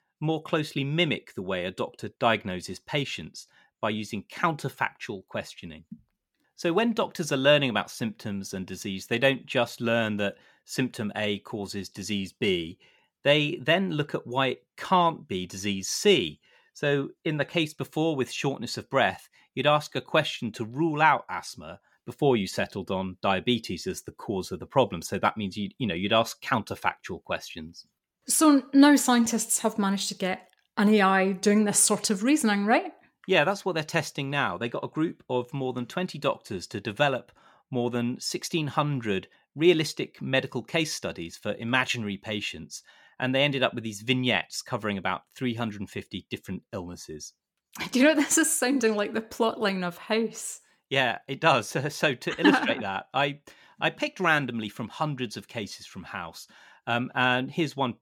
more closely mimic the way a doctor diagnoses patients by using counterfactual questioning. So when doctors are learning about symptoms and disease, they don't just learn that symptom A causes disease B, they then look at why it can't be disease C. So in the case before, with shortness of breath, you'd ask a question to rule out asthma before you settled on diabetes as the cause of the problem. So that means you'd, you know you'd ask counterfactual questions. So no scientists have managed to get an AI doing this sort of reasoning, right? Yeah, that's what they're testing now. They got a group of more than 20 doctors to develop more than 1,600 realistic medical case studies for imaginary patients. And they ended up with these vignettes covering about 350 different illnesses. Do you know this is sounding like the plotline of House? Yeah, it does. So to illustrate that, I, I picked randomly from hundreds of cases from House. Um, and here's